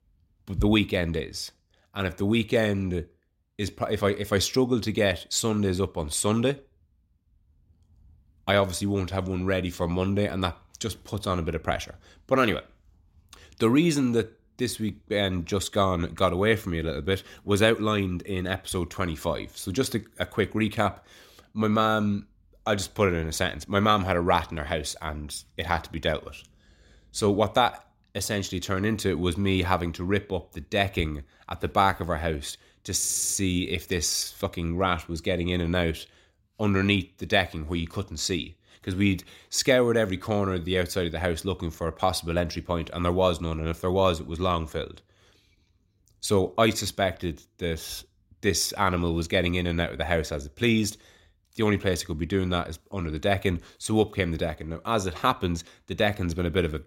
but the weekend is and if the weekend is if i if i struggle to get sundays up on sunday i obviously won't have one ready for monday and that just puts on a bit of pressure but anyway the reason that this week and um, just gone got away from me a little bit was outlined in episode 25 so just a, a quick recap my mom i'll just put it in a sentence my mom had a rat in her house and it had to be dealt with so what that essentially turned into was me having to rip up the decking at the back of her house to see if this fucking rat was getting in and out underneath the decking where you couldn't see because we'd scoured every corner of the outside of the house looking for a possible entry point, and there was none. And if there was, it was long filled. So I suspected that this, this animal was getting in and out of the house as it pleased. The only place it could be doing that is under the Deccan. So up came the Deccan. Now, as it happens, the Deccan's been a bit of a